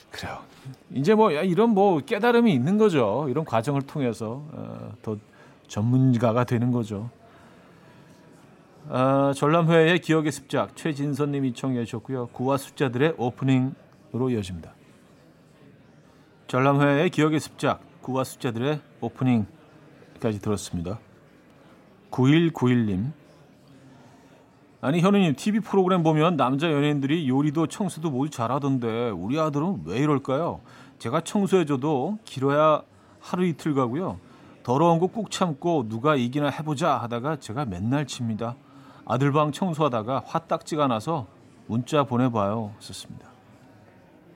그래요 이제 뭐 이런 뭐 깨달음이 있는 거죠 이런 과정을 통해서 어, 더 전문가가 되는 거죠 어, 전람회의 기억의 습작 최진선 님이 청해 주셨고요 구화 숫자들의 오프닝으로 이어집니다 전람회의 기억의 습작 구화 숫자들의 오프닝 까지 들었습니다 9191님 아니 현우님 TV 프로그램 보면 남자 연예인들이 요리도 청소도 모두 잘하던데 우리 아들은 왜 이럴까요 제가 청소해줘도 길어야 하루 이틀 가고요 더러운 거꼭 참고 누가 이기나 해보자 하다가 제가 맨날 칩니다 아들방 청소하다가 화딱지가 나서 문자 보내봐요 썼습니다